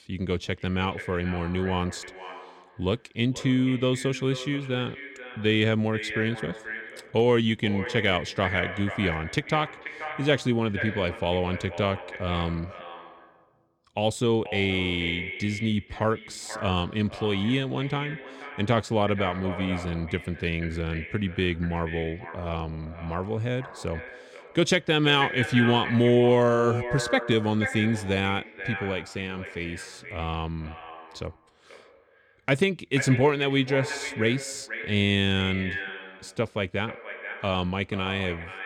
you can go check them out for a more nuanced look into those social issues that they have more experience with or you can check out straw hat goofy on tiktok he's actually one of the people i follow on tiktok um also a disney parks um, employee at one time and talks a lot about movies and different things and pretty big marvel um, marvel head so go check them out if you want more perspective on the things that people like sam face um, so i think it's important that we address race and stuff like that uh, Mike and I have